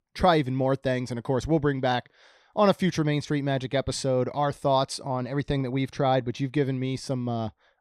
try even more things. And of course, we'll bring back. On a future Main Street Magic episode, our thoughts on everything that we've tried, but you've given me some uh,